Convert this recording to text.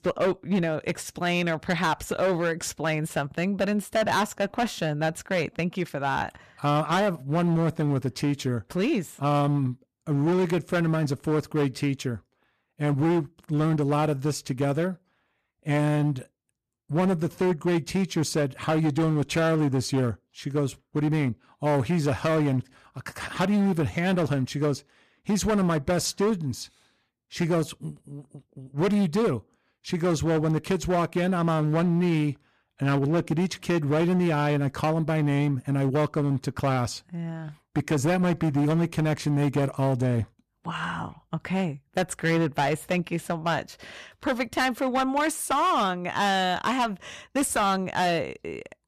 you know, explain or perhaps over explain something but instead ask a question that's great thank you for that uh, i have one more thing with a teacher please um, a really good friend of mine's a fourth grade teacher and we learned a lot of this together. And one of the third grade teachers said, How are you doing with Charlie this year? She goes, What do you mean? Oh, he's a hellion. How do you even handle him? She goes, He's one of my best students. She goes, What do you do? She goes, Well, when the kids walk in, I'm on one knee and I will look at each kid right in the eye and I call them by name and I welcome them to class. Yeah. Because that might be the only connection they get all day wow okay that's great advice thank you so much perfect time for one more song uh, i have this song uh,